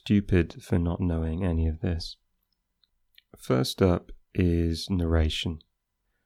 for not knowing any of this. First up is narration.